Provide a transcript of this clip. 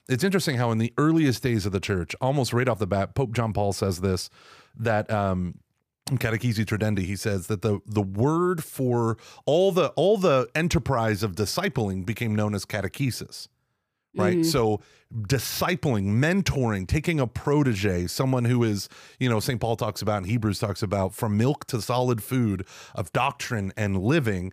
it's interesting how in the earliest days of the church almost right off the bat pope john paul says this that um Catechesi tridenti, he says that the the word for all the all the enterprise of discipling became known as catechesis. Right. Mm-hmm. So discipling, mentoring, taking a protege, someone who is, you know, St. Paul talks about and Hebrews talks about from milk to solid food of doctrine and living,